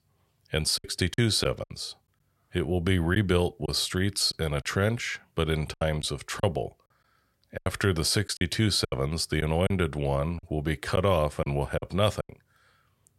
and sixty two sevens. It will be rebuilt with streets and a trench, but in times of trouble. After the sixty two sevens the anointed one will be cut off and will have nothing.